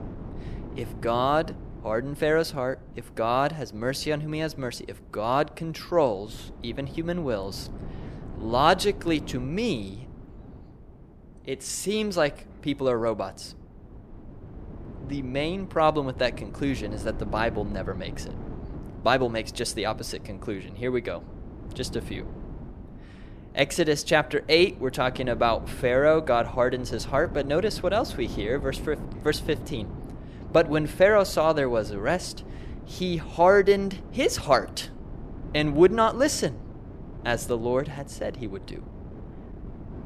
if god Harden pharaoh's heart if god has mercy on whom he has mercy if god controls even human wills logically to me it seems like people are robots. the main problem with that conclusion is that the bible never makes it bible makes just the opposite conclusion here we go just a few exodus chapter 8 we're talking about pharaoh god hardens his heart but notice what else we hear verse 15. But when Pharaoh saw there was a rest, he hardened his heart and would not listen, as the Lord had said he would do.